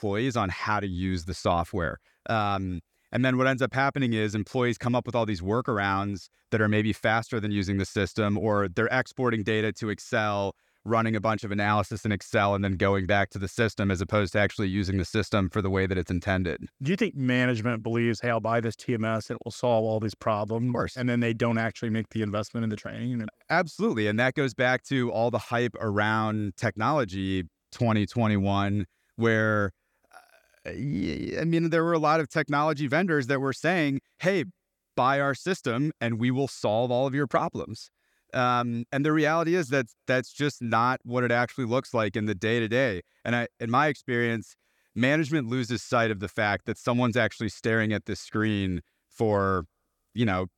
on how to use the software. Um, and then what ends up happening is employees come up with all these workarounds that are maybe faster than using the system, or they're exporting data to Excel, running a bunch of analysis in Excel, and then going back to the system as opposed to actually using the system for the way that it's intended. Do you think management believes, hey, I'll buy this TMS, and it will solve all these problems? And then they don't actually make the investment in the training? And- Absolutely. And that goes back to all the hype around technology 2021, where I mean, there were a lot of technology vendors that were saying, "Hey, buy our system and we will solve all of your problems." Um, and the reality is that that's just not what it actually looks like in the day-to-day. And I, in my experience, management loses sight of the fact that someone's actually staring at the screen for, you know,